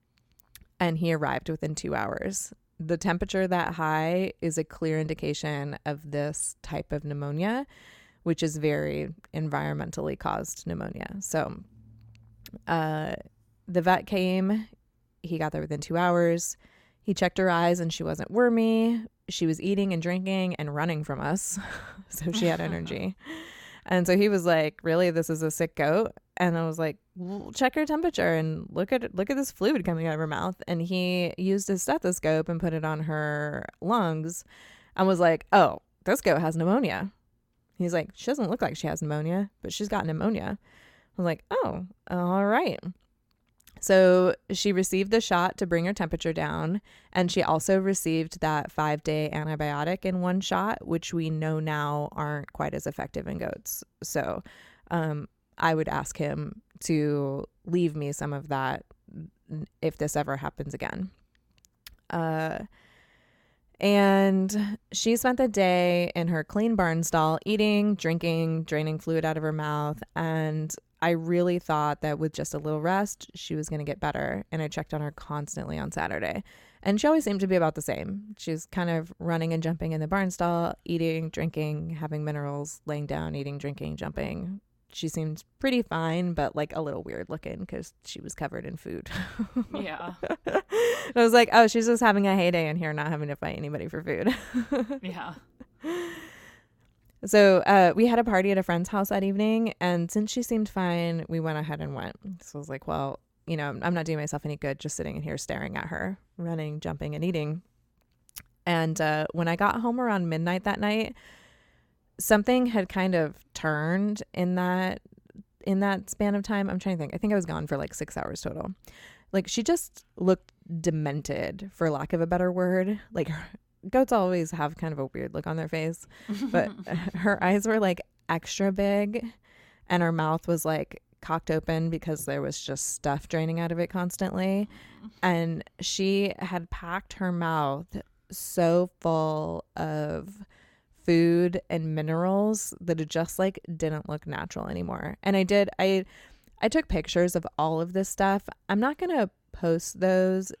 and he arrived within two hours. The temperature that high is a clear indication of this type of pneumonia, which is very environmentally caused pneumonia. So, uh, the vet came, he got there within two hours. He checked her eyes and she wasn't wormy. She was eating and drinking and running from us. so she had energy. And so he was like, Really, this is a sick goat. And I was like, well, check her temperature and look at look at this fluid coming out of her mouth. And he used his stethoscope and put it on her lungs and was like, Oh, this goat has pneumonia. He's like, She doesn't look like she has pneumonia, but she's got pneumonia. I was like, Oh, all right. So she received the shot to bring her temperature down. And she also received that five day antibiotic in one shot, which we know now aren't quite as effective in goats. So um, I would ask him to leave me some of that if this ever happens again. Uh, and she spent the day in her clean barn stall, eating, drinking, draining fluid out of her mouth. And I really thought that with just a little rest, she was going to get better. And I checked on her constantly on Saturday. And she always seemed to be about the same. She's kind of running and jumping in the barn stall, eating, drinking, having minerals, laying down, eating, drinking, jumping. She seemed pretty fine, but like a little weird looking because she was covered in food. Yeah. I was like, oh, she's just having a heyday in here, not having to fight anybody for food. yeah. So uh, we had a party at a friend's house that evening, and since she seemed fine, we went ahead and went. So I was like, "Well, you know, I'm not doing myself any good just sitting in here staring at her, running, jumping, and eating." And uh, when I got home around midnight that night, something had kind of turned in that in that span of time. I'm trying to think. I think I was gone for like six hours total. Like she just looked demented, for lack of a better word, like goats always have kind of a weird look on their face but her eyes were like extra big and her mouth was like cocked open because there was just stuff draining out of it constantly and she had packed her mouth so full of food and minerals that it just like didn't look natural anymore and i did i i took pictures of all of this stuff i'm not going to post those